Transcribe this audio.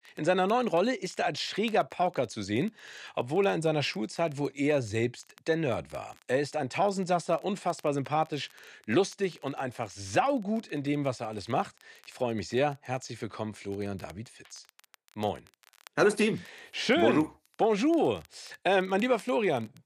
In seiner neuen Rolle ist er als schräger Pauker zu sehen, obwohl er in seiner Schulzeit, wo er selbst der Nerd war. Er ist ein Tausendsasser, unfassbar sympathisch, lustig und einfach saugut in dem, was er alles macht. Ich freue mich sehr. Herzlich willkommen, Florian David Fitz. Moin. Hallo Steve. Schön. Bonjour. Bonjour. Äh, mein lieber Florian,